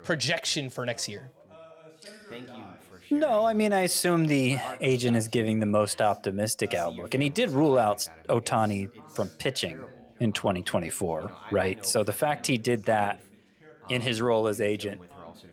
projection for next year? No, I mean I assume the agent is giving the most optimistic outlook. And he did rule out Otani from pitching in twenty twenty four, right? So the fact he did that in his role as agent